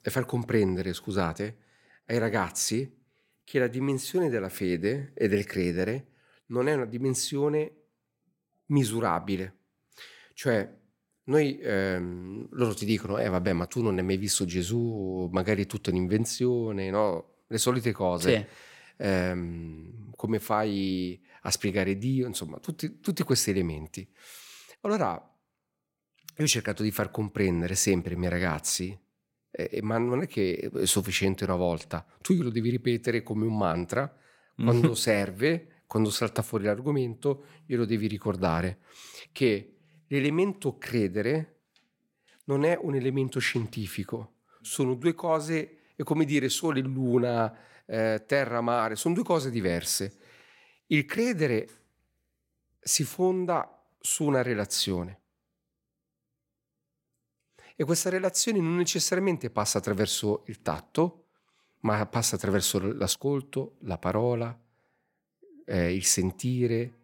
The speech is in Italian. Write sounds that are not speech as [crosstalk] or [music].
e far comprendere, scusate, ai ragazzi che la dimensione della fede e del credere non è una dimensione misurabile. Cioè, noi, ehm, loro ti dicono "Eh vabbè, ma tu non hai mai visto Gesù, magari è tutta un'invenzione", no? Le solite cose. Sì. Ehm, come fai a spiegare Dio, insomma, tutti, tutti questi elementi. Allora io ho cercato di far comprendere sempre i miei ragazzi, eh, ma non è che è sufficiente una volta. Tu glielo devi ripetere come un mantra. Quando [ride] serve, quando salta fuori l'argomento, glielo devi ricordare che l'elemento credere non è un elemento scientifico, sono due cose. È come dire sole e luna, eh, terra e mare, sono due cose diverse. Il credere si fonda su una relazione e questa relazione non necessariamente passa attraverso il tatto, ma passa attraverso l'ascolto, la parola, eh, il sentire,